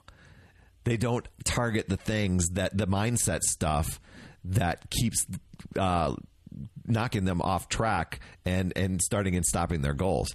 they don't target the things that the mindset stuff that keeps uh, knocking them off track and, and starting and stopping their goals.